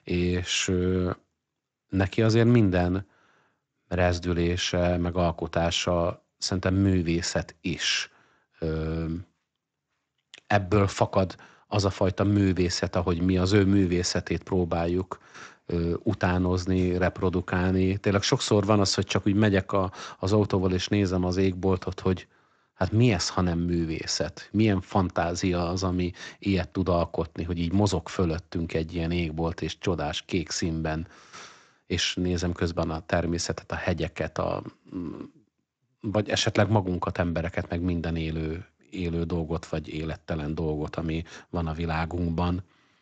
és neki azért minden rezdülése, meg alkotása, szerintem művészet is. Ebből fakad az a fajta művészet, ahogy mi az ő művészetét próbáljuk utánozni, reprodukálni. Tényleg sokszor van az, hogy csak úgy megyek a, az autóval, és nézem az égboltot, hogy hát mi ez, ha nem művészet? Milyen fantázia az, ami ilyet tud alkotni, hogy így mozog fölöttünk egy ilyen égbolt, és csodás kék színben, és nézem közben a természetet, a hegyeket, a, vagy esetleg magunkat, embereket, meg minden élő, élő dolgot, vagy élettelen dolgot, ami van a világunkban.